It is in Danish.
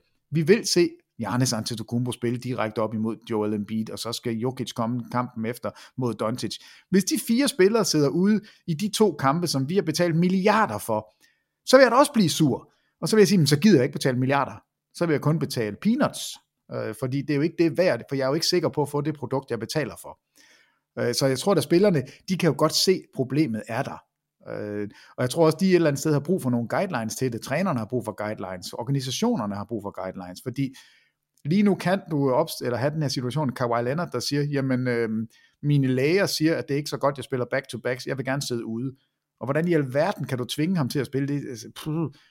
vi vil se, Giannis Antetokounmpo spille direkte op imod Joel Embiid, og så skal Jokic komme kampen efter mod Doncic. Hvis de fire spillere sidder ude i de to kampe, som vi har betalt milliarder for, så vil jeg da også blive sur. Og så vil jeg sige, så gider jeg ikke betale milliarder. Så vil jeg kun betale peanuts. Øh, fordi det er jo ikke det værd, for jeg er jo ikke sikker på at få det produkt, jeg betaler for. Øh, så jeg tror, at da spillerne, de kan jo godt se, problemet er der. Øh, og jeg tror også, at de et eller andet sted har brug for nogle guidelines til det. Trænerne har brug for guidelines. Organisationerne har brug for guidelines. Fordi Lige nu kan du opst- eller have den her situation, at Kawhi der siger, jamen øh, mine læger siger, at det er ikke så godt, jeg spiller back to backs jeg vil gerne sidde ude. Og hvordan i alverden kan du tvinge ham til at spille det? Puh.